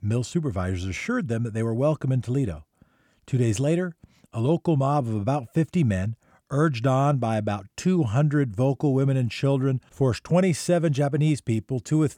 mill supervisors assured them that they were welcome in Toledo. Two days later, a local mob of about 50 men urged on by about 200 vocal women and children forced 27 japanese people two with